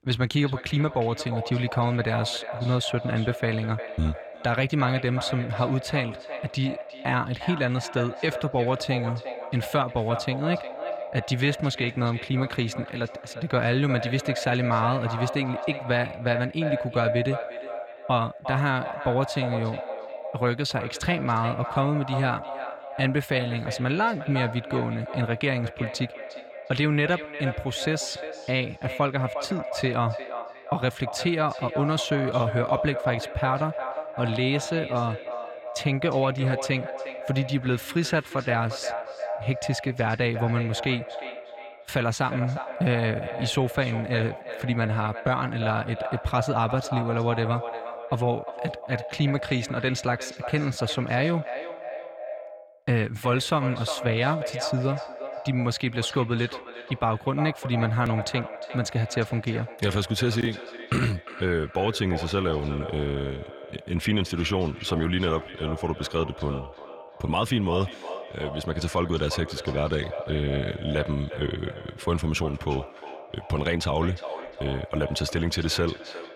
hvis man kigger på klimaborgertinget, de er jo lige kommet med deres 117 anbefalinger. Mm. Der er rigtig mange af dem, som har udtalt, at de er et helt andet sted efter borgertinget, end før borgertinget, ikke? At de vidste måske ikke noget om klimakrisen, eller altså, det gør alle jo, men de vidste ikke særlig meget, og de vidste egentlig ikke, hvad, hvad man egentlig kunne gøre ved det. Og der har borgertinget jo rykket sig ekstremt meget og kommet med de her anbefalinger, som er langt mere vidtgående end regeringens politik. Og det er jo netop en proces, af, at folk har haft tid til at, at reflektere og undersøge og høre oplæg fra eksperter og læse og tænke over de her ting, fordi de er blevet frisat fra deres hektiske hverdag, hvor man måske falder sammen øh, i sofaen, øh, fordi man har børn eller et, et presset arbejdsliv eller hvor var, og hvor at, at klimakrisen og den slags erkendelser, som er jo øh, voldsomme og svære til tider, de måske bliver skubbet lidt i baggrunden ikke, fordi man har nogle ting, man skal have til at fungere. Ja, for jeg skulle til at sige, at i sig selv er jo en, en fin institution, som jo lige netop, nu får du beskrevet det på en, på en meget fin måde, hvis man kan tage folk ud af deres hektiske hverdag, lad dem få information på, på en ren tavle, og lade dem tage stilling til det selv,